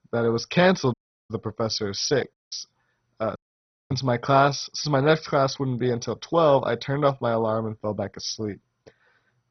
that it was canceled because the professor is sick uh, Since my class, since my next class wouldn't be until twelve, I turned off my alarm and fell back asleep.